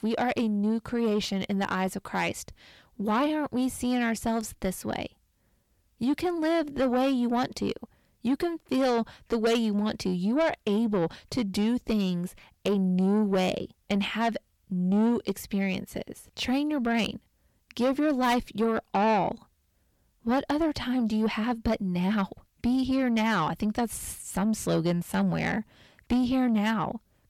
We are a new creation in the eyes of Christ. Why aren't we seeing ourselves this way? You can live the way you want to, you can feel the way you want to. You are able to do things a new way and have. New experiences. Train your brain. Give your life your all. What other time do you have but now? Be here now. I think that's some slogan somewhere. Be here now.